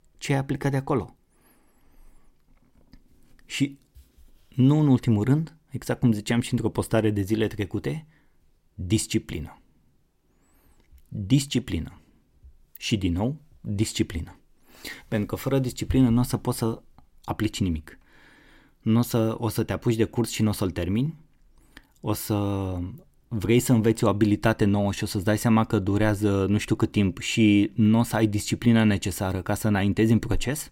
Ce ai aplicat de acolo? Și nu în ultimul rând exact cum ziceam și într-o postare de zile trecute disciplină disciplină și din nou disciplină, pentru că fără disciplină nu o să poți să aplici nimic N-o să, o să te apuci de curs și nu o să-l termini. O să vrei să înveți o abilitate nouă și o să-ți dai seama că durează nu știu cât timp și nu o să ai disciplina necesară ca să înaintezi în proces.